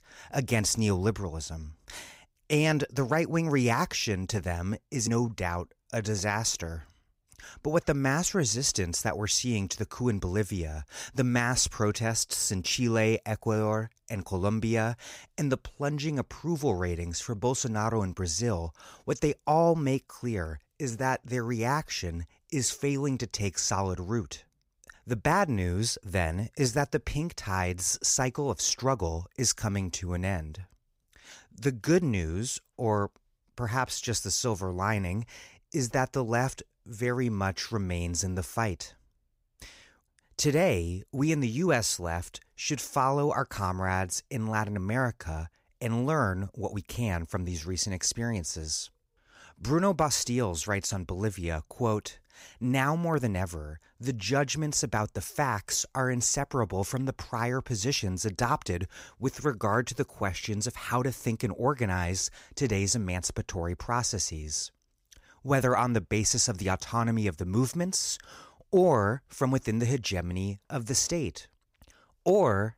against neoliberalism and the right-wing reaction to them is no doubt a disaster. But with the mass resistance that we're seeing to the coup in Bolivia, the mass protests in Chile, Ecuador and Colombia and the plunging approval ratings for Bolsonaro in Brazil, what they all make clear is that their reaction is failing to take solid root. The bad news, then, is that the pink tides cycle of struggle is coming to an end. The good news, or perhaps just the silver lining, is that the left very much remains in the fight. Today, we in the US left should follow our comrades in Latin America and learn what we can from these recent experiences. Bruno Bastilles writes on Bolivia, quote, Now more than ever, the judgments about the facts are inseparable from the prior positions adopted with regard to the questions of how to think and organize today's emancipatory processes, whether on the basis of the autonomy of the movements or from within the hegemony of the state, or,